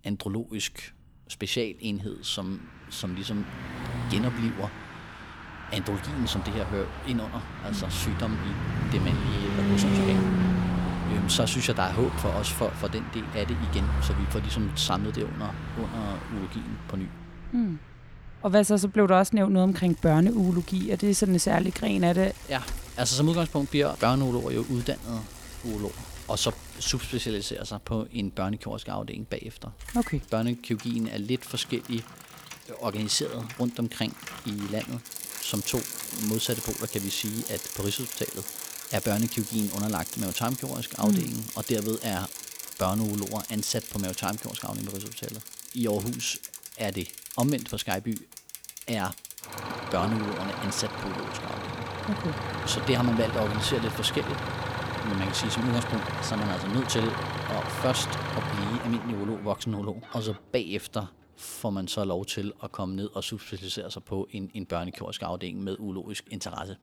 andrologisk specialenhed, som som ligesom genopliver andrologien, som det her hører ind under, mm. altså sygdom i det mandlige reproduktionsorgan, øhm, så synes jeg, der er håb for os for, for den del af det igen, så vi får ligesom samlet det under under urologien på ny. Mm. Og hvad så? Så blev der også nævnt noget omkring børneurologi. Er det sådan en særlig gren af det? Ja, altså som udgangspunkt bliver børneurologer jo uddannet urologer, og så subspecialiserer sig på en børnekirurgisk afdeling bagefter. Okay. Børnekeologien er lidt forskellig øh, organiseret rundt omkring i landet, som to modsatte poler kan vi sige, at på Rigshospitalet er børnekirurgien underlagt med otarmkirurgisk afdeling, mm. og derved er børneurologer ansat på med afdeling på Rigshospitalet. I Aarhus er det omvendt på Skyby, er børneurologerne ansat på urologisk afdeling. Okay. Så det har man valgt at organisere lidt forskelligt, men man kan sige at som udgangspunkt, så er man altså nødt til at først at blive almindelig urolog, voksen urolog, og så bagefter får man så lov til at komme ned og subspecialisere sig på en, en afdeling med ulogisk interesse.